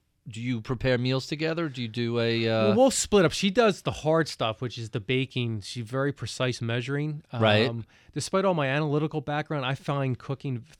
Do you prepare meals together? Do you do a... Uh... Well, we'll split up. She does the hard stuff, which is the baking. She's very precise measuring. Right. Um, despite all my analytical background, I find cooking